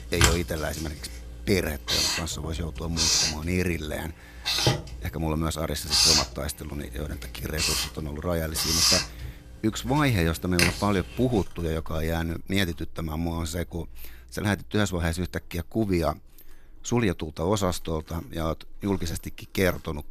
ei ole itsellä esimerkiksi perhettä, jonka kanssa voisi joutua muuttamaan erilleen ehkä mulla on myös arjessa sitten omat taisteluni, joiden takia resurssit on ollut rajallisia, mutta yksi vaihe, josta me ollaan paljon puhuttu ja joka on jäänyt mietityttämään mua on se, kun sä lähetit yhdessä vaiheessa yhtäkkiä kuvia suljetulta osastolta ja oot julkisestikin kertonut